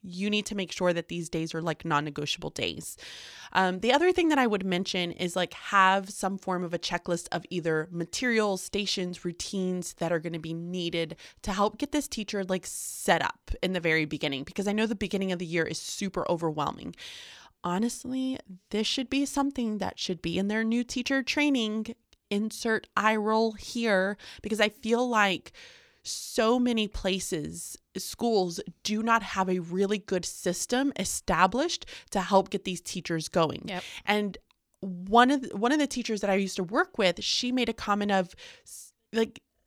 you need to make sure that these days are like non-negotiable days um, the other thing that I would mention is like have some form of a checklist of either materials, stations, routines that are going to be needed to help get this teacher like set up in the very beginning because I know the beginning of the year is super overwhelming. Honestly, this should be something that should be in their new teacher training. Insert eye roll here because I feel like so many places schools do not have a really good system established to help get these teachers going yep. and one of the, one of the teachers that i used to work with she made a comment of like